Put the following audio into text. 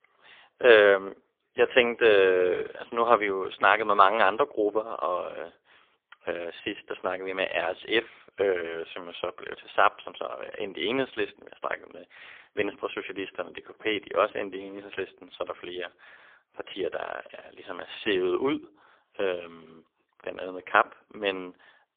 Øh, jeg tænkte, øh, altså nu har vi jo snakket med mange andre grupper, og øh, øh, sidst der snakkede vi med RSF, Øh, som jo så blev til SAP, som så endte i enhedslisten. Vi har snakket med Venstre Socialisterne, DKP, de er også endte i enhedslisten. Så er der flere partier, der er, ligesom er sævet ud, den øh, blandt andet KAP. Men,